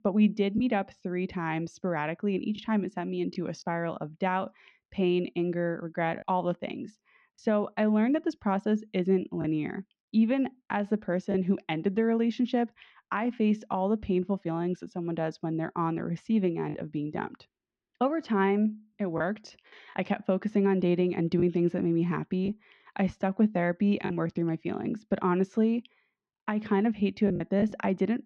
but we did meet up three times sporadically. And each time it sent me into a spiral of doubt, pain, anger, regret, all the things. So I learned that this process isn't linear. Even as the person who ended the relationship, I faced all the painful feelings that someone does when they're on the receiving end of being dumped. Over time, it worked. I kept focusing on dating and doing things that made me happy. I stuck with therapy and worked through my feelings. But honestly, I kind of hate to admit this, I didn't